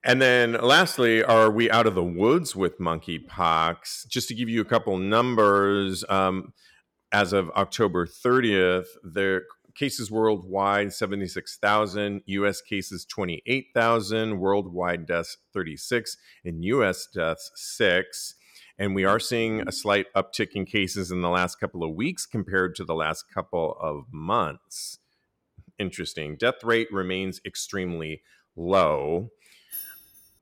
and then lastly are we out of the woods with monkey pox just to give you a couple numbers um, as of october 30th the cases worldwide 76,000 us cases 28,000 worldwide deaths 36 and us deaths 6 and we are seeing a slight uptick in cases in the last couple of weeks compared to the last couple of months interesting death rate remains extremely Low.